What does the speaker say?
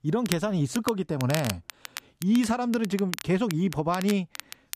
이런 계산이 있을 거기 때문에 이 사람들은 지금 계속 이 법안이